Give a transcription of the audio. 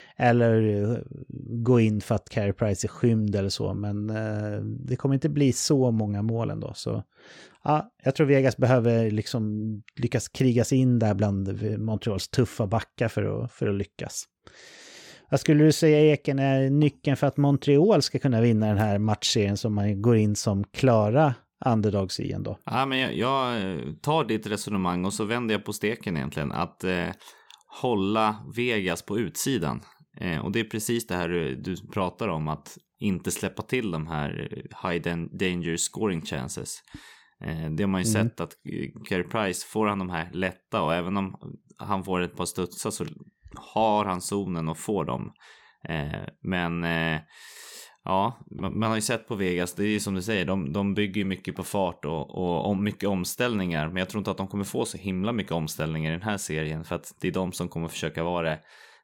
Eller gå in för att Carey Price är skymd eller så, men det kommer inte bli så många mål ändå. Så... Ja, jag tror Vegas behöver liksom lyckas krigas in där bland Montreals tuffa backar för att, för att lyckas. Vad skulle du säga Eken är nyckeln för att Montreal ska kunna vinna den här matchserien som man går in som klara? igen då? Ja, men jag, jag tar ditt resonemang och så vänder jag på steken egentligen. Att eh, hålla Vegas på utsidan. Eh, och det är precis det här du, du pratar om. Att inte släppa till de här high danger scoring chances. Eh, det har man ju mm. sett att Carey Price får han de här lätta och även om han får ett par studsar så har han zonen och får dem. Eh, men eh, Ja, man har ju sett på Vegas, det är ju som du säger, de, de bygger ju mycket på fart och, och, och mycket omställningar. Men jag tror inte att de kommer få så himla mycket omställningar i den här serien. För att det är de som kommer försöka vara det